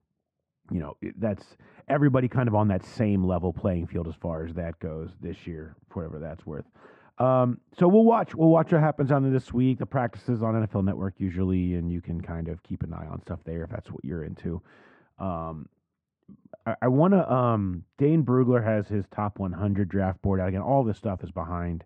you know that's everybody kind of on that same level playing field as far as that goes this year, whatever that's worth. Um, so we'll watch. We'll watch what happens on this week. The practices on NFL Network usually, and you can kind of keep an eye on stuff there if that's what you're into. Um, I, I want to. Um, Dane Brugler has his top 100 draft board out again. All this stuff is behind